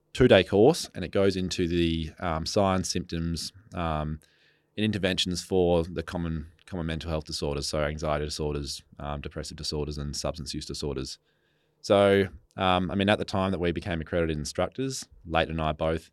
two day course and it goes into the um, signs, symptoms, um, and interventions for the common common mental health disorders, so anxiety disorders, um, depressive disorders, and substance use disorders. So, um, I mean, at the time that we became accredited instructors, Late and I both